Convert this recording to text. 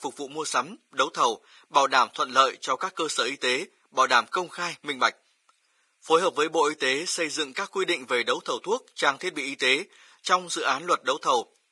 phục vụ mua sắm, đấu thầu, bảo đảm thuận lợi cho các cơ sở y tế, bảo đảm công khai minh bạch. Phối hợp với Bộ Y tế xây dựng các quy định về đấu thầu thuốc, trang thiết bị y tế trong dự án luật đấu thầu,